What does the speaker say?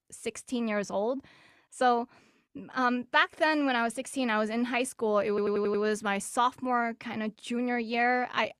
16 years old. So, um back then when I was 16, I was in high school. It was my sophomore kind of junior year. I